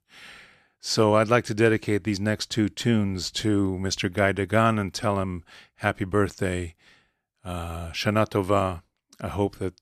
so i'd like to dedicate these next two tunes to mr. guy dagan and tell him happy birthday. Uh, shanatova, i hope that